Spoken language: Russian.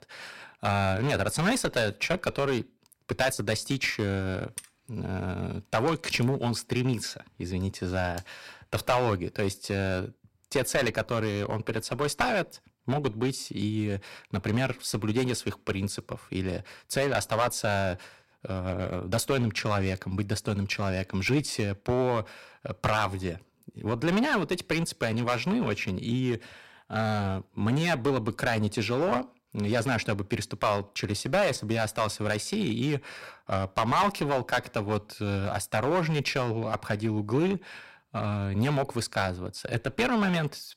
А, нет, рационалист – это человек, который пытается достичь э, того, к чему он стремится. Извините за тавтологию. То есть… Те цели, которые он перед собой ставит, могут быть и, например, соблюдение своих принципов или цель оставаться достойным человеком, быть достойным человеком, жить по правде. Вот для меня вот эти принципы, они важны очень. И мне было бы крайне тяжело. Я знаю, что я бы переступал через себя, если бы я остался в России и помалкивал, как-то вот осторожничал, обходил углы не мог высказываться. Это первый момент,